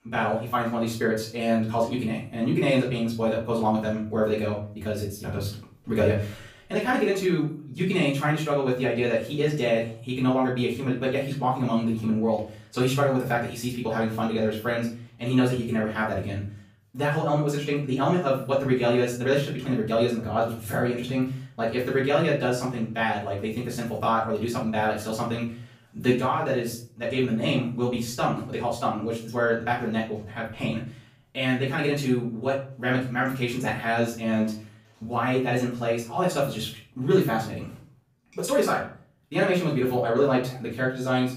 battle, he finds one of these spirits and calls it Yukine. And Yukine ends up being this boy that goes along with them wherever they go because it's Yato's regalia. And they kind of get into Yukine trying to struggle with the idea that he is dead, he can no longer be a human, but yet he's walking among the human world. So he's struggling with the fact that he sees people having fun together as friends, and he knows that he can never have that again. That whole element was interesting. The element of what the regalias, the relationship between the regalias and the gods was very interesting. Like, if the regalia does something bad, like they think a sinful thought or they do something bad, like steal something, the god that is that gave them the name will be stung, what they call it stung, which is where the back of the neck will have pain. And they kind of get into what ramifications that has and why that is in place. All that stuff was just really fascinating but story aside the animation was beautiful i really liked the character designs